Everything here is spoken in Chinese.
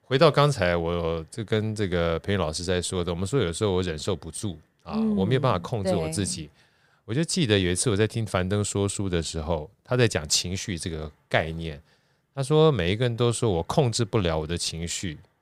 回到刚才我这跟这个培训老师在说的，我们说有时候我忍受不住、嗯、啊，我没有办法控制我自己。我就记得有一次我在听樊登说书的时候，他在讲情绪这个概念。他说：“每一个人都说我控制不了我的情绪